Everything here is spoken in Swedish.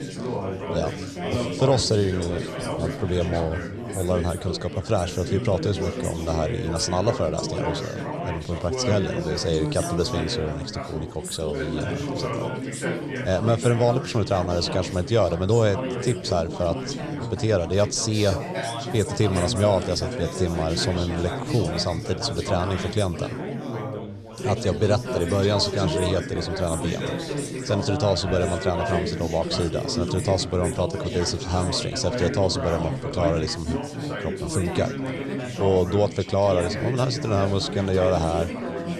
Ja, och för oss är det ju inga, inga problem att hålla den här kunskapen fräsch för att vi pratar ju så mycket om det här i nästan alla föreläsningar och även på den praktiska helgen. Om vi säger Kattebesving så är det en extension i koxa och i ja. till exempel. Men för en vanlig personlig tränare så kanske man inte gör det. Men då är ett tips här för att repetera. Det är att se PT-timmarna som jag alltid har sett PT-timmar som en lektion samtidigt som det är träning för klienten. Att jag berättar, i början så kanske det heter liksom, träna ben. Sen efter ett tag så börjar man träna framsida och baksida. Sen efter ett tag så börjar man prata quadriceps och hamstrings. Så efter ett tag så börjar man förklara liksom, hur, hur kroppen funkar. Och då att förklara, liksom, oh, men här sitter den här muskeln, och gör det här.